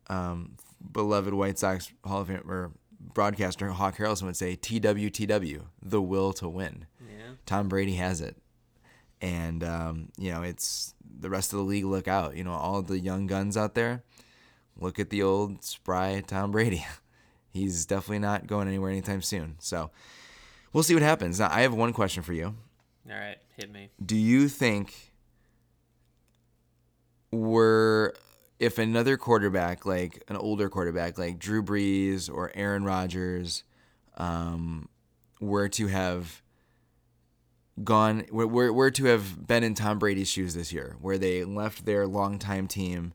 um, beloved White Sox Hall of Famer broadcaster Hawk Harrelson would say TWTW, The Will to Win. Yeah. Tom Brady has it. And um, you know, it's the rest of the league look out. You know, all the young guns out there, look at the old spry Tom Brady. He's definitely not going anywhere anytime soon. So we'll see what happens. Now I have one question for you. All right. Hit me. Do you think we're if another quarterback, like an older quarterback, like Drew Brees or Aaron Rodgers, um, were to have gone, were, were to have been in Tom Brady's shoes this year, where they left their longtime team